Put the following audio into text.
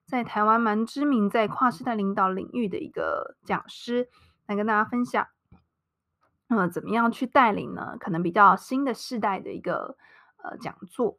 在台湾蛮知名在跨世代领导领域的一个讲师来跟大家分享。那、呃、么，怎么样去带领呢？可能比较新的世代的一个呃讲座。